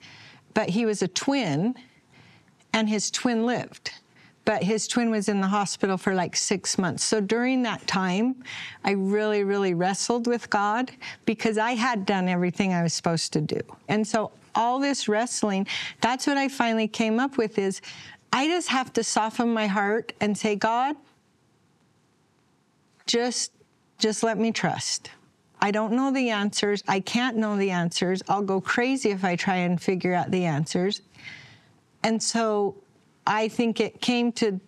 But he was a twin, and his twin lived but his twin was in the hospital for like six months so during that time i really really wrestled with god because i had done everything i was supposed to do and so all this wrestling that's what i finally came up with is i just have to soften my heart and say god just, just let me trust i don't know the answers i can't know the answers i'll go crazy if i try and figure out the answers and so I think it came to